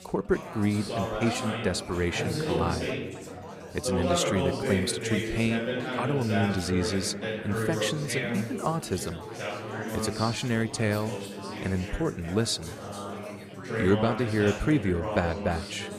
corporate greed and patient desperation collide it's an industry that claims to treat pain autoimmune diseases infections and even autism it's a cautionary tale an important listen you're about to hear a preview of bad batch